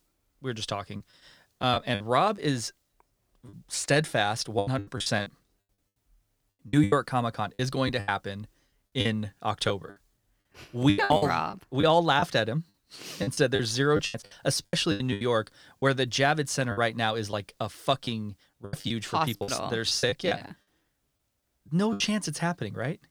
we were just talking uh, and rob is steadfast 100% new york comic con is going to happen in october we all rob. we all laughed at him and said there's zero chance especially in new york where the javid center right now is like a fucking refuge for Hospital. people they're sick yeah. yeah no chance it's happening right